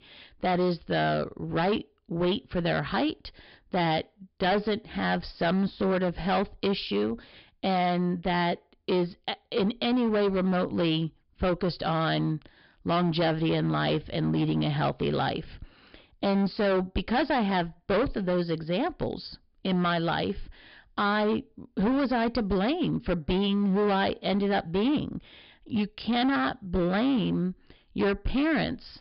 that is the right weight for their height, that doesn't have some sort of health issue, and that is in any way remotely focused on longevity in life and leading a healthy life. And so, because I have both of those examples in my life, I who was I to blame for being who I ended up being? You cannot blame your parents